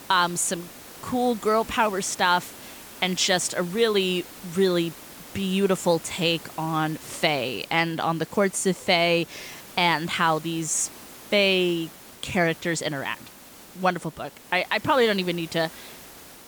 um, some cool girl power stuff, and just a really, really Beautiful take on Faye and on the courts of Faye and how these fey characters interact. Wonderful book. I, I probably don't even need to,